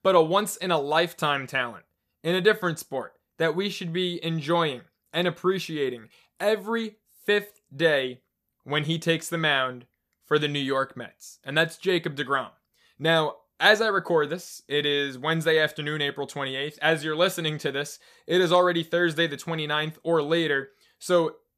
but a once in a lifetime talent in a different sport that we should be enjoying and appreciating every fifth day when he takes the mound for the New York Mets, and that's Jacob DeGrom. Now as I record this, it is Wednesday afternoon, April 28th. As you're listening to this, it is already Thursday the 29th or later. So,